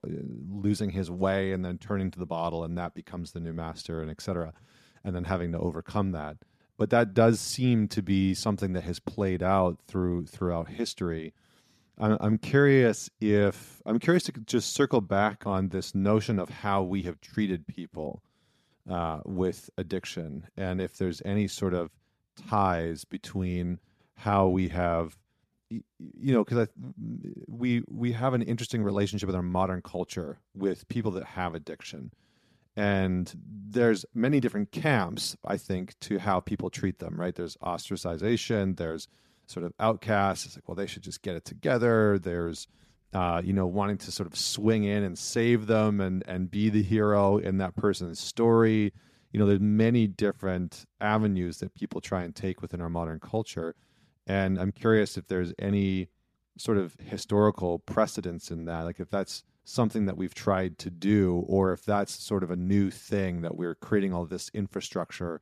losing his way and then turning to the bottle and that becomes the new master and et cetera, and then having to overcome that. But that does seem to be something that has played out through throughout history. I'm curious if, I'm curious to just circle back on this notion of how we have treated people uh, with addiction and if there's any sort of ties between how we have you know, because we we have an interesting relationship with our modern culture with people that have addiction. And there's many different camps, I think, to how people treat them, right? There's ostracization, there's sort of outcasts. It's like, well they should just get it together. There's uh, you know, wanting to sort of swing in and save them and and be the hero in that person's story. You know, there's many different avenues that people try and take within our modern culture. And I'm curious if there's any sort of historical precedence in that, like if that's something that we've tried to do, or if that's sort of a new thing that we're creating all this infrastructure